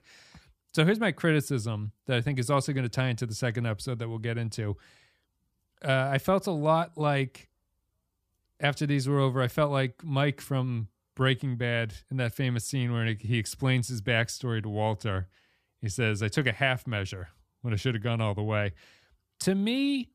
So here is my criticism that I think is also going to tie into the second episode that we'll get into. Uh, I felt a lot like after these were over, I felt like Mike from Breaking Bad in that famous scene where he explains his backstory to Walter. He says, "I took a half measure when I should have gone all the way." To me,